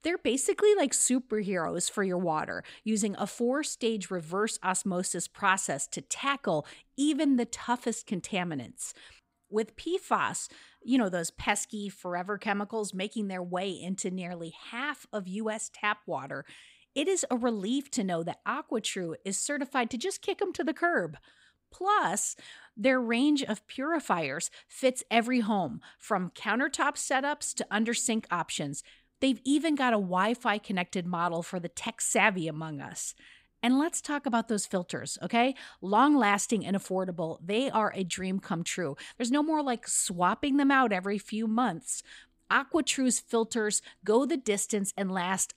they're basically like superheroes for your water, using a four stage reverse osmosis process to tackle even the toughest contaminants. With PFAS, you know, those pesky forever chemicals making their way into nearly half of US tap water, it is a relief to know that AquaTrue is certified to just kick them to the curb. Plus, their range of purifiers fits every home, from countertop setups to under-sink options. They've even got a Wi-Fi connected model for the tech-savvy among us. And let's talk about those filters, okay? Long-lasting and affordable, they are a dream come true. There's no more like swapping them out every few months. Aqua True's filters go the distance and last